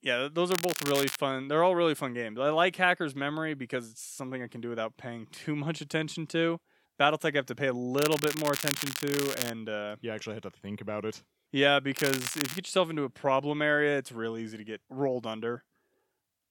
Yeah, those are both really fun. They're all really fun games. I like Hacker's Memory because it's something I can do without paying too much attention to. BattleTech, I have to pay a little bit more attention to, and uh, you actually have to think about it. Yeah, because if you get yourself into a problem area, it's really easy to get rolled under.